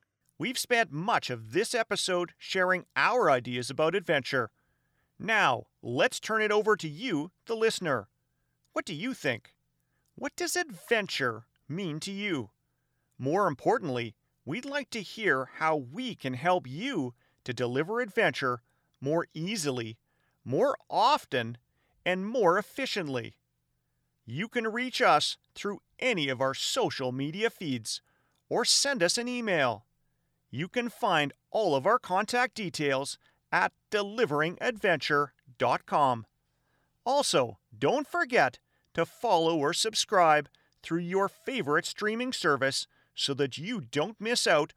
We've spent much of this episode sharing our ideas about adventure. Now, let's turn it over to you, the listener. What do you think? What does adventure mean to you? More importantly, we'd like to hear how we can help you to deliver adventure more easily, more often, and more efficiently. You can reach us through any of our social media feeds or send us an email. You can find all of our contact details at deliveringadventure.com. Also, don't forget to follow or subscribe through your favorite streaming service so that you don't miss out